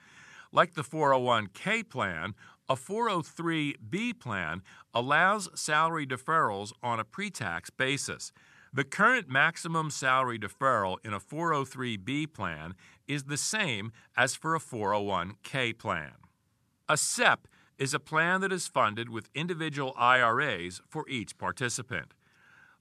like the 401k plan a 403b plan allows salary deferrals on a pre-tax basis the current maximum salary deferral in a 403b plan is the same as for a 401 plan. A SEP is a plan that is funded with individual IRAs for each participant.